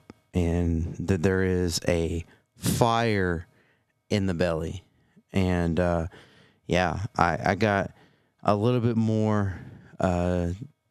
and that there is a fire in the belly. And uh, yeah, I I got a little bit more uh,